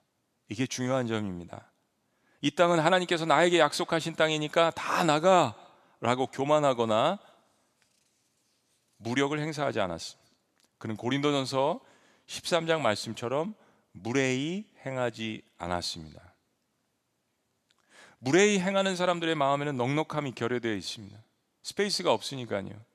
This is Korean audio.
이게 중요한 점입니다. 이 땅은 하나님께서 나에게 약속하신 땅이니까 다 나가라고 교만하거나 무력을 행사하지 않았습니다. 그는 고린도전서 13장 말씀처럼 무례히 행하지 않았습니다. 무례히 행하는 사람들의 마음에는 넉넉함이 결여되어 있습니다. 스페이스가 없으니까 아니요.